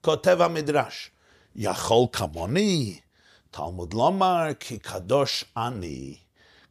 כותב המדרש, יכול כמוני, תלמוד לומר, לא כי קדוש אני,